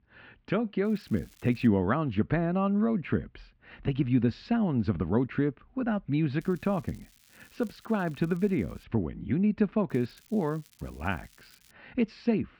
Tokyo Smith takes you around Japan on road trips. They give you the sounds of the road trip without music or talking. Subscribe to the videos for when you need to focus or relax. It's safe,